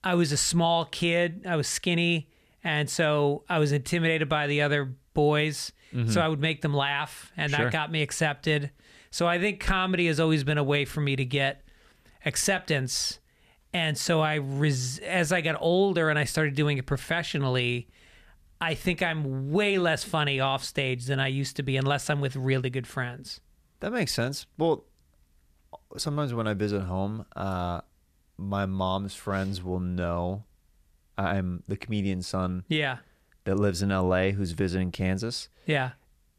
i was a small kid i was skinny and so i was intimidated by the other boys mm-hmm. so i would make them laugh and sure. that got me accepted so i think comedy has always been a way for me to get acceptance and so i res- as i got older and i started doing it professionally i think i'm way less funny off stage than i used to be unless i'm with really good friends that makes sense well Sometimes when I visit home, uh, my mom's friends will know I'm the comedian's son, yeah. that lives in LA who's visiting Kansas, yeah.